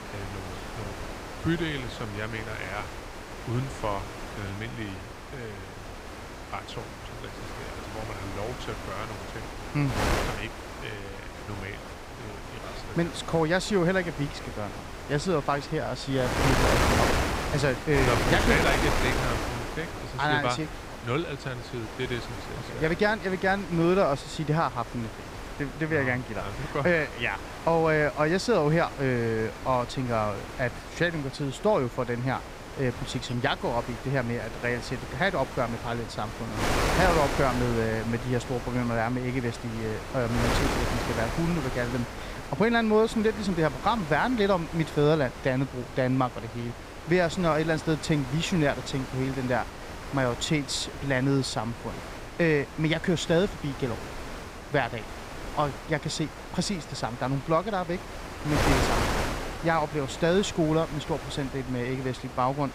øh, nogle, nogle bydele, som jeg mener er uden for den almindelige øh, retsorden, som der eksisterer, altså hvor man har lov til at gøre nogle ting. Mm som ikke øh, er normalt øh, i resten men, af landet. Men Kåre, jeg siger jo heller ikke, at vi ikke skal gøre noget. Jeg sidder jo faktisk her og siger, at vi gør ikke nok. Altså, øh, Nå, men du jeg sagde kunne... ikke, at det ikke har haft nogen effekt? og så nej, nej, siger jeg, bare, nej, jeg siger ikke. Nul-alternativet, det er det, som vi ser okay. i gerne, Jeg vil gerne møde dig og så sige, at det har haft en effekt. Det, det vil Nå, jeg gerne give dig. Nej, det er godt. Æh, ja. og, øh, og jeg sidder jo her øh, og tænker, at Socialdemokratiet står jo for den her øh, politik, som jeg går op i, det her med at reelt set have et opgør med parallelt samfundet, have et opgør med, øh, med de her store problemer, der er med ikke æggevestige øh, minoritetsetniske værter, hunde, vil kalde dem, og på en eller anden måde sådan lidt ligesom det her program, værne lidt om mit fædreland, Dannebro, Danmark og det hele, ved at sådan et eller andet sted tænke visionært og tænke på hele den der majoritetsblandede samfund. Øh, men jeg kører stadig forbi Gellerup hver dag, og jeg kan se præcis det samme. Der er nogle blokke, der er væk, men det er de samme problemer. Jeg oplever stadig skoler med stor procentdel med ikke vestlig baggrund,